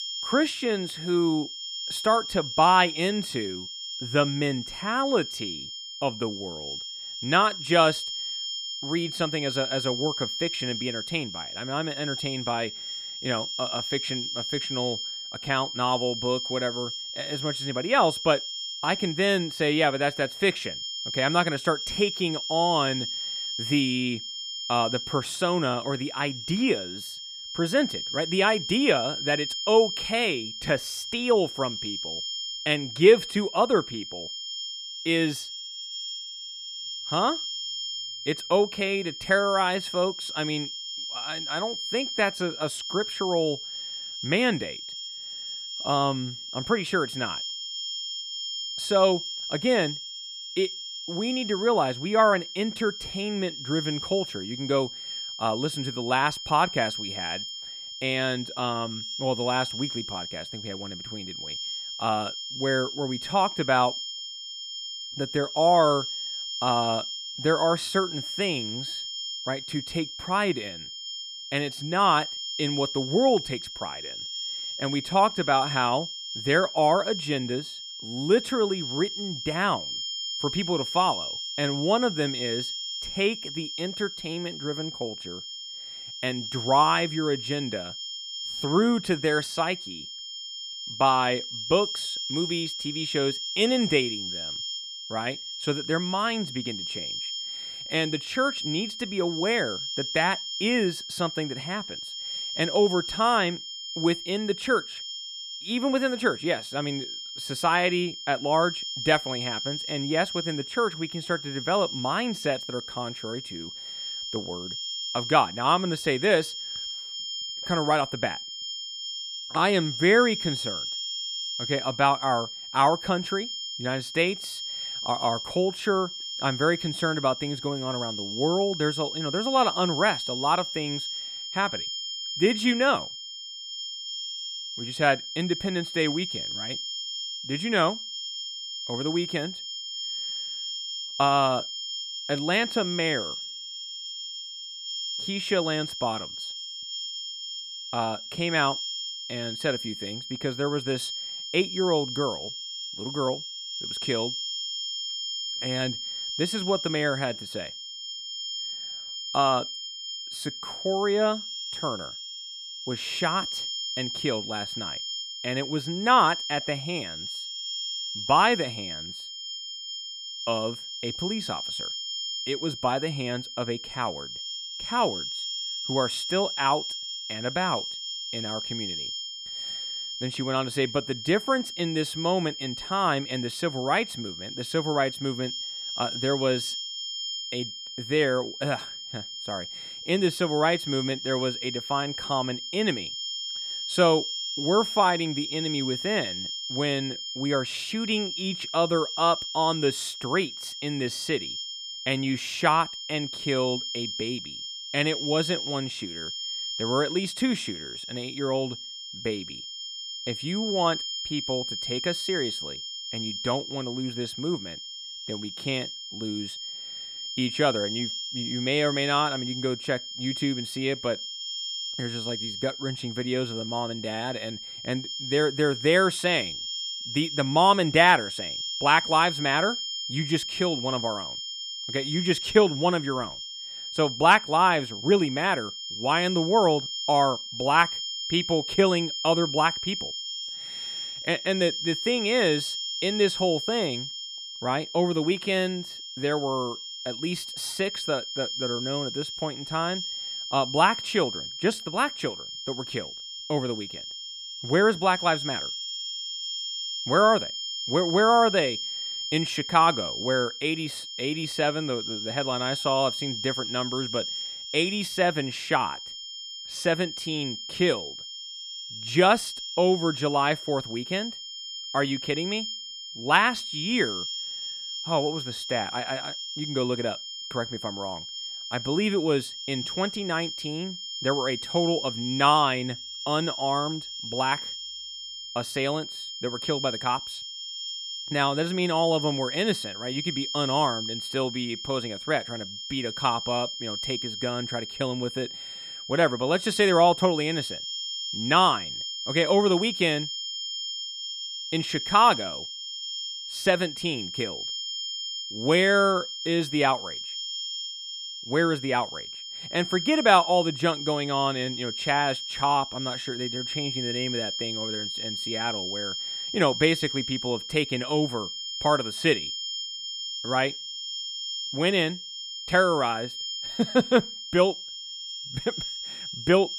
Christians who start to buy into the mentality of the world. Not just read something as a, as a work of fiction and be entertained by it. I mean, I'm entertained by you know a, a fiction a fictional account, novel, book, whatever, as much as anybody else. But I can then say, yeah, but that's that's fiction. Okay, I'm not going to start taking on the uh, the persona or the ideas presented. Right, the idea that it's okay to steal from people and give to other people is huh it's okay to terrorize folks i mean i, I don't think that's a, a scriptural mandate um i'm pretty sure it's not so again it we need to realize we are an entertainment driven culture you can go uh, listen to the last podcast we had and um well the last weekly podcast i think we had one in between didn't we uh where where we talked about that there are uh, there are certain things right to take pride in and it's not in what the world takes pride in and we talked about how there are agendas literally written down for people to follow and one of them is take the entertainment driven culture and drive your agenda through to their psyche by books movies tv shows inundating them right so that their minds begin to change and the church needs to be aware that that is something that happens and over time within the church even within the church yes i mean society at large definitely happens and yes within the church we can start to develop mindsets that are contrary to the word of god now i'm going to say this kind of right off the bat i am very concerned okay about our our country united states our culture. I'm very concerned about things going on around the world. There's a, you know, there's a lot of unrest, a lot of things happening. Did you know? We just had Independence Day weekend, right? Did you know? Over the weekend, uh, Atlanta Mayor Keisha Lance Bottoms uh, came out and said a few things because there was this eight-year-old girl, little girl that was killed. And this is what the mayor had to say. Uh, Secoria Turner was shot and killed last night, and it was not at the hands, by the hands, of a police officer. It was by the hands of a coward, cowards who are still out and about in our community. Then she went on to say, but the difference in this moment in time and the civil rights movement, the civil rights movement, uh, there was a, there, uh, sorry, in the civil rights movement, there was a defined common enemy. So we're fighting the enemy within when we are shooting each other up on the streets in this city and you shot and killed a baby. And it wasn't one shooter, there were at least two shooters, an eight year old baby. If you want people to take us seriously and you don't want to lose this movement, then we can't lose each other. And you you may or may not, I mean you can go check YouTube and see it, but there's just like these gut-wrenching videos of the mom and dad and and they're they're there saying the the mom and dad are saying, "Black lives matter? You just killed one of our own." Okay? You just killed one of your own. So if black lives really matter, why in the world are black people killing other black people and, and the the thing is in this whole thing right over the weekend there were at least six that that, that are known at this point in time uh, black children just the black children that were killed over the weekend where is black lives matter where are they where where are they in Chicago where 80 87 the the, the headline I saw I've seen different numbers but 87 shot. 17 killed just over July 4th weekend? Are you kidding me? Last year Oh, what was the stat? I, I, I you can go look it up. Correct me if I'm wrong. I believe it was in 2019 there were a total of 9 unarmed black assailants that were killed by the cops. Now, that doesn't mean all of them were innocent, right? You could be unarmed and still be posing a threat trying to beat a cop up, you know, take his gun, try to kill him with it. Whatever, but let's just say they're all totally innocent. Nine, okay, over the weekend in Chicago, seventeen killed. Where is the outrage? Where is the outrage? And forget about all the junk going on in you know Chaz Chop. I'm not sure they're changing the name of that thing over there in, in Seattle, where you know basically people have taken over part of the city, right? Went in, terrorized, built. built